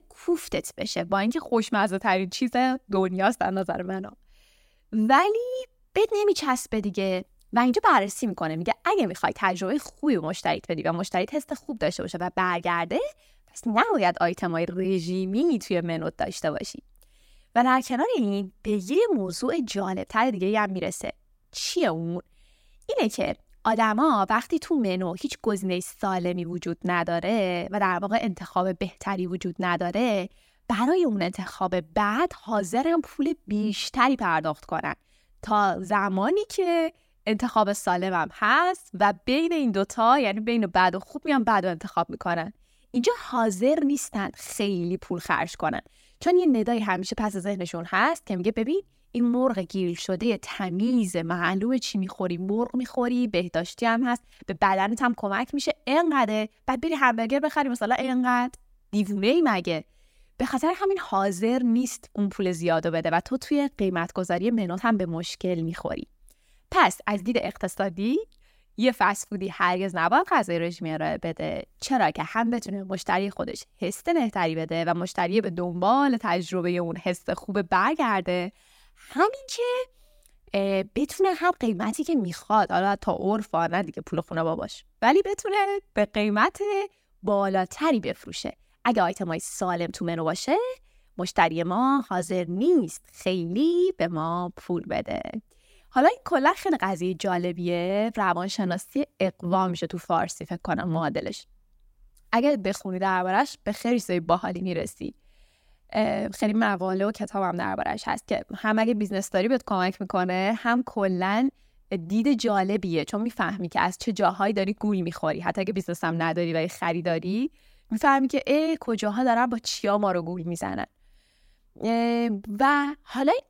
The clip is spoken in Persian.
کوفتت بشه با اینکه خوشمزه ترین چیز دنیاست در نظر من هم. ولی بد نمیچسبه دیگه و اینجا بررسی میکنه میگه اگه میخوای تجربه خوبی مشتریت بدی و مشتریت هست خوب داشته باشه و دا برگرده نباید آیتم های رژیمی توی منو داشته باشید و در کنار این به یه موضوع جالبتر تر دیگه هم میرسه چیه اون؟ اینه که آدما وقتی تو منو هیچ گزینه سالمی وجود نداره و در واقع انتخاب بهتری وجود نداره برای اون انتخاب بعد حاضر پول بیشتری پرداخت کنن تا زمانی که انتخاب سالمم هست و بین این دوتا یعنی بین و بعد و خوب میان بعد و انتخاب میکنن اینجا حاضر نیستن خیلی پول خرج کنن چون یه ندای همیشه پس ذهنشون هست که میگه ببین این مرغ گیل شده تمیز معلوم چی میخوری مرغ میخوری بهداشتی هم هست به بدنت هم کمک میشه اینقدر بعد بری همبرگر بخری مثلا اینقدر دیوونه ای مگه به خاطر همین حاضر نیست اون پول زیادو بده و تو توی قیمت گذاری منو هم به مشکل میخوری پس از دید اقتصادی یه فسفودی هرگز نباید غذای رژیمی را بده چرا که هم بتونه مشتری خودش حس بهتری بده و مشتری به دنبال تجربه اون حس خوب برگرده همین بتونه هم قیمتی که میخواد حالا تا عرف دیگه پول خونه باباش. ولی بتونه به قیمت بالاتری بفروشه اگه آیتم های سالم تو منو باشه مشتری ما حاضر نیست خیلی به ما پول بده حالا این کلا خیلی قضیه جالبیه روانشناسی اقوا میشه تو فارسی فکر کنم معادلش اگر بخونی دربارش به خیلی سای باحالی میرسی خیلی مقاله و کتاب هم دربارش هست که هم اگه داری بهت کمک میکنه هم کلا دید جالبیه چون میفهمی که از چه جاهایی داری گول میخوری حتی اگه بیزنس هم نداری و خریداری میفهمی که ای کجاها دارن با چیا ما رو گول میزنن و حالا